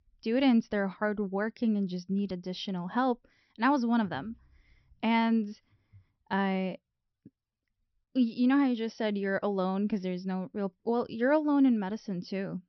they're hard and just need additional help. And I was one of them. And I you know how you just said you're alone because there's no real well, you're alone in medicine too.